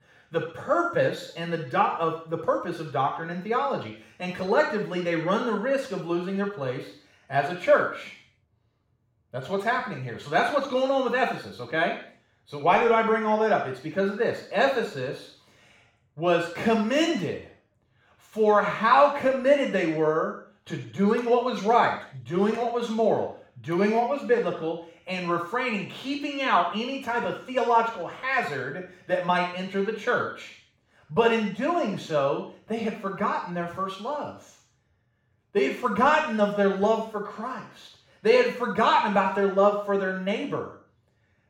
the purpose and the, do- of the purpose of doctrine and theology and collectively they run the risk of losing their place as a church that's what's happening here so that's what's going on with ephesus okay so why did i bring all that up it's because of this ephesus was commended for how committed they were to doing what was right doing what was moral Doing what was biblical and refraining, keeping out any type of theological hazard that might enter the church. But in doing so, they had forgotten their first love. They had forgotten of their love for Christ, they had forgotten about their love for their neighbor.